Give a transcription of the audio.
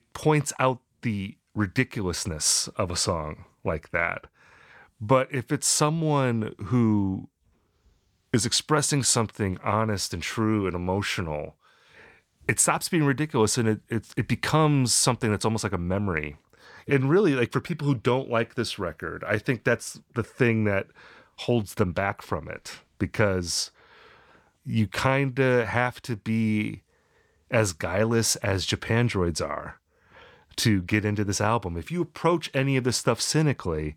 points out the, Ridiculousness of a song like that. But if it's someone who is expressing something honest and true and emotional, it stops being ridiculous, and it, it, it becomes something that's almost like a memory. And really, like for people who don't like this record, I think that's the thing that holds them back from it, because you kind of have to be as guileless as Japan droids are. To get into this album. If you approach any of this stuff cynically,